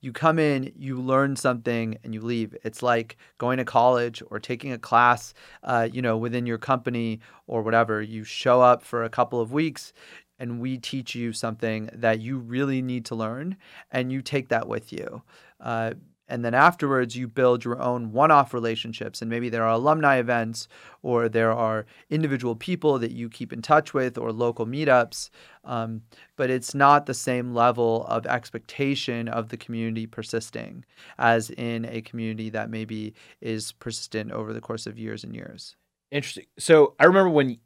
you come in, you learn something, and you leave. It's like going to college or taking a class, uh, you know, within your company or whatever. You show up for a couple of weeks. And we teach you something that you really need to learn, and you take that with you. Uh, and then afterwards, you build your own one off relationships. And maybe there are alumni events, or there are individual people that you keep in touch with, or local meetups. Um, but it's not the same level of expectation of the community persisting as in a community that maybe is persistent over the course of years and years. Interesting. So I remember when